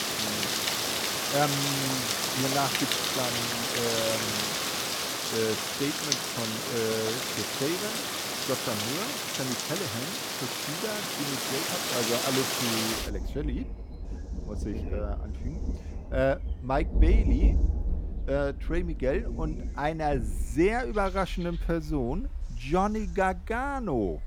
Ähm, hiernach gibt es dann ähm, äh, Statements von äh, Chris Saban, Scott Damur, Sammy Callahan, Kushida, Jimmy Jacobs, also alle zu Alex Shelley, muss ich mhm. äh, anfügen. Äh, Mike Bailey, äh, Trey Miguel und einer sehr überraschenden Person. Johnny Gargano.